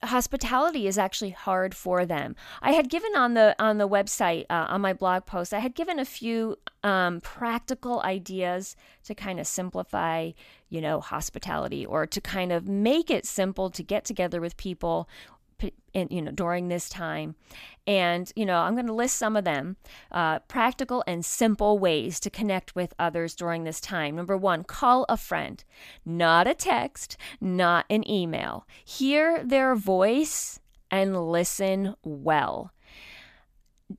Hospitality is actually hard for them. I had given on the on the website uh, on my blog post. I had given a few um, practical ideas to kind of simplify, you know, hospitality or to kind of make it simple to get together with people. In, you know, during this time, and you know, I'm going to list some of them uh, practical and simple ways to connect with others during this time. Number one, call a friend, not a text, not an email. Hear their voice and listen well.